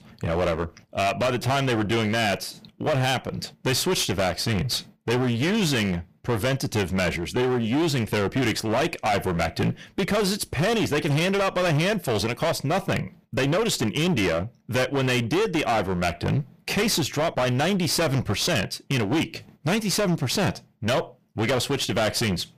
Yeah, whatever. Uh, by the time they were doing that, what happened? They switched to vaccines. They were using. Preventative measures. They were using therapeutics like ivermectin because it's pennies. They can hand it out by the handfuls and it costs nothing. They noticed in India that when they did the ivermectin, cases dropped by 97% in a week. 97%. Nope, we got to switch to vaccines,